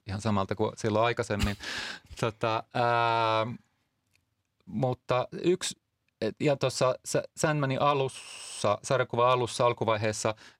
ihan samalta kuin silloin aikaisemmin. Tota, ää, mutta yksi, ja tuossa sen alus, alussa sarjakuva alussa, alkuvaiheessa